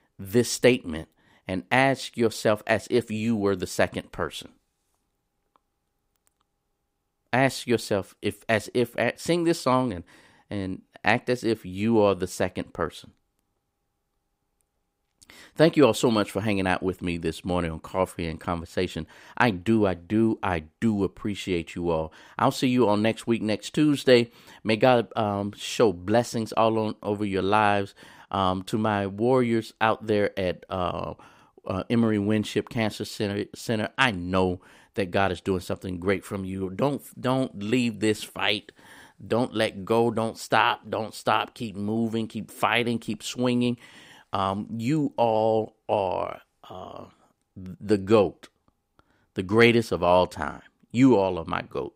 this statement and ask yourself as if you were the second person ask yourself if as if sing this song and and act as if you are the second person thank you all so much for hanging out with me this morning on coffee and conversation i do i do i do appreciate you all i'll see you all next week next tuesday may god um, show blessings all on over your lives um, to my warriors out there at uh, uh, emory winship cancer center, center i know that god is doing something great from you don't don't leave this fight don't let go. Don't stop. Don't stop. Keep moving. Keep fighting. Keep swinging. Um, you all are uh, the GOAT, the greatest of all time. You all are my GOAT,